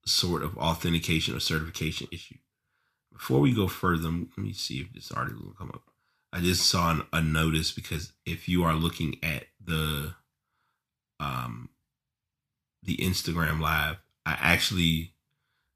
sort of authentication or certification issue. Before we go further, let me see if this article will come up. I just saw an, a notice because if you are looking at the, um, the Instagram Live, I actually